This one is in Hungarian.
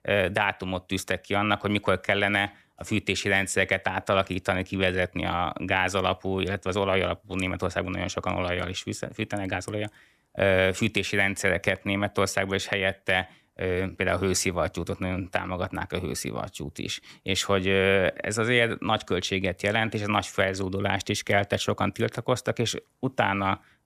dátumot tűztek ki annak, hogy mikor kellene, a fűtési rendszereket átalakítani, kivezetni a gáz alapú, illetve az olaj alapú, Németországban nagyon sokan olajjal is fűtenek gázolaja, fűtési rendszereket Németországban is helyette, például a hőszivattyút, nagyon támogatnák a hőszivattyút is. És hogy ez azért nagy költséget jelent, és ez nagy felzúdulást is kell, tehát sokan tiltakoztak, és utána